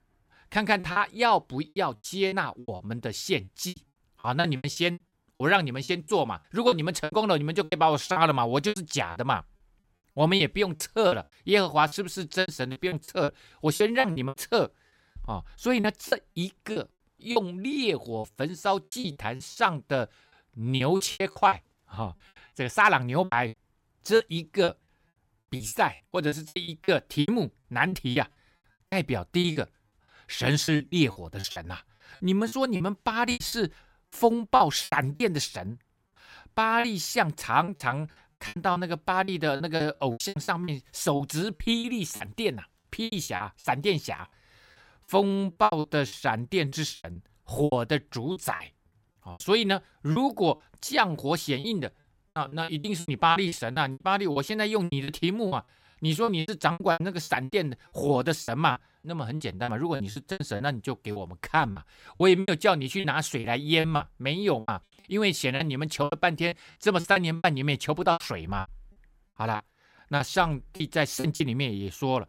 ，看看他要不要接纳我们的献祭。好，那你们先，我让你们先做嘛。如果你们成功了，你们就可以把我杀了嘛，我就是假的嘛。我们也不用测了，耶和华是不是真神的？不用测了，我先让你们测。啊、哦。所以呢，这一个用烈火焚烧祭坛上的牛切块啊、哦，这个沙朗牛排，这一个。比赛，或者是这一个题目难题啊，代表第一个神是烈火的神啊，你们说你们巴利是风暴闪电的神，巴利像常常看到那个巴利的那个偶像上面手执霹雳闪电呐、啊，霹雳侠、闪电侠，风暴的闪电之神，火的主宰啊、哦。所以呢，如果降火显应的。那那一定是你巴力神啊，你巴力，我现在用你的题目啊，你说你是掌管那个闪电火的神嘛？那么很简单嘛，如果你是真神，那你就给我们看嘛。我也没有叫你去拿水来淹嘛，没有嘛，因为显然你们求了半天，这么三年半你们也求不到水嘛。好了，那上帝在圣经里面也说